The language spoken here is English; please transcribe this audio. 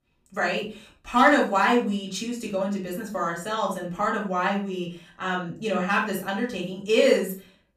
right? Part of why we choose to go into business for ourselves and part of why we um, you know have this undertaking is,